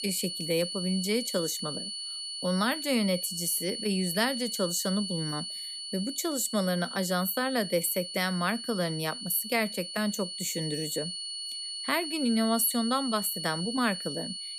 bir şekilde yapabileceği çalışmaları, onlarca yöneticisi ve yüzlerce çalışanı bulunan ve bu çalışmalarını ajanslarla destekleyen markaların yapması gerçekten çok düşündürücü. Her gün inovasyondan bahseden bu markaların